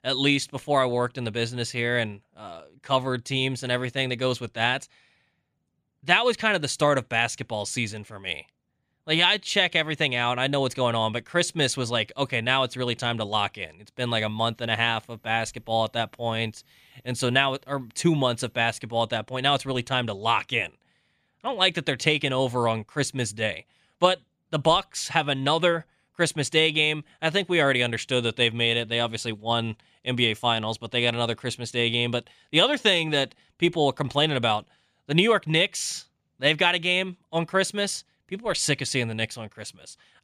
at least before I worked in the business here and uh, covered teams and everything that goes with that. That was kind of the start of basketball season for me. Like I check everything out, I know what's going on. But Christmas was like, okay, now it's really time to lock in. It's been like a month and a half of basketball at that point, point. and so now are two months of basketball at that point. Now it's really time to lock in. I don't like that they're taking over on Christmas Day, but the Bucks have another Christmas Day game. I think we already understood that they've made it. They obviously won NBA Finals, but they got another Christmas Day game. But the other thing that people are complaining about. The New York Knicks, they've got a game on Christmas. People are sick of seeing the Knicks on Christmas.